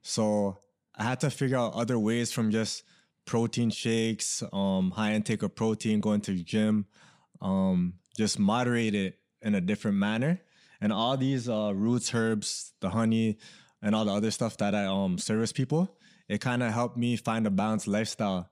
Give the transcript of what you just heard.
So I had to figure out other ways from just protein shakes, um, high intake of protein, going to the gym, um, just moderate it in a different manner. And all these uh, roots, herbs, the honey, and all the other stuff that I um, service people, it kind of helped me find a balanced lifestyle.